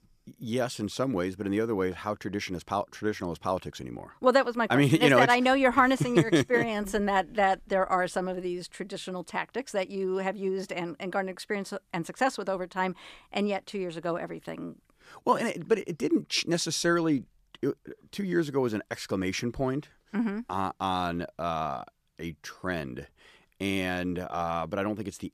Yes, in some ways, but in the other way, how tradition is pol- traditional is politics anymore? Well, that was my. Question, I mean, you is know, that I know you're harnessing your experience, and that that there are some of these traditional tactics that you have used and and garnered experience and success with over time, and yet two years ago everything. Well, and it, but it didn't necessarily. It, two years ago was an exclamation point mm-hmm. uh, on uh, a trend, and uh, but I don't think it's the